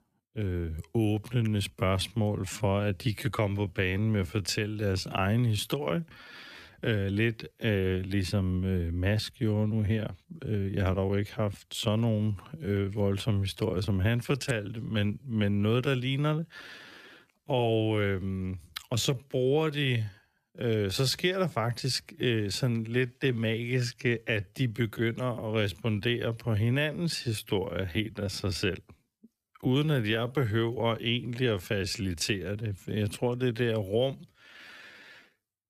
øh, åbnende spørgsmål for, at de kan komme på banen med at fortælle deres egen historie. Øh, lidt øh, ligesom øh, Mads gjorde nu her. Jeg har dog ikke haft så nogen øh, voldsomme historie som han fortalte, men, men noget, der ligner det. Og, øh, og så bruger de så sker der faktisk sådan lidt det magiske, at de begynder at respondere på hinandens historie helt af sig selv. Uden at jeg behøver egentlig at facilitere det. For jeg tror, det er det rum,